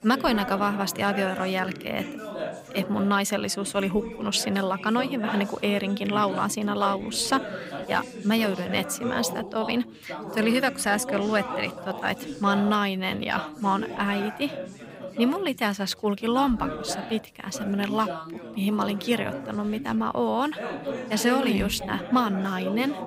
mä koin aika vahvasti avioeron jälkeen, että mun naisellisuus oli hukkunut sinne lakanoihin, vähän niin kuin Eerinkin laulaa siinä laulussa. Ja mä jouduin etsimään sitä tovin. Se oli hyvä, kun sä äsken luettelit, tota, että mä oon nainen ja mä oon äiti. Niin mun itse kulki lompakossa pitkään semmoinen lappu, mihin mä olin kirjoittanut, mitä mä oon. Ja se oli Noin. just tämä, mä oon nainen.